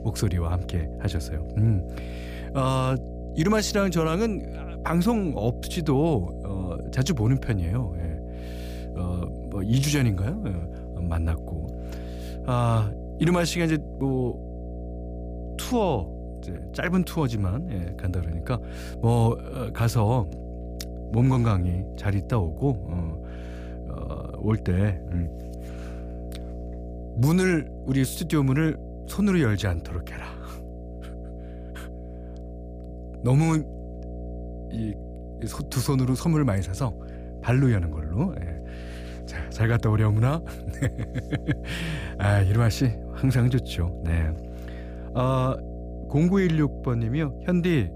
목소리와 함께 하셨어요 음~ 어~ @이름1 씨랑 저랑은 방송 없지도 어~ 자주 보는 편이에요 예 어~ 뭐~ (2주) 전인가요 예. 만났고 아~ 이루마 씨가 이제 뭐 투어 이제 짧은 투어지만 예, 간다 그러니까 뭐 가서 몸건강히잘 있다 오고 어올때 어, 음. 문을 우리 스튜디오 문을 손으로 열지 않도록 해라 너무 이두 이 손으로 선물을 많이 사서 발로 여는 걸로 예. 자잘 갔다 오렴무나아 이루마 씨 항상 좋죠. 네. 어, 0916번님이요. 현디,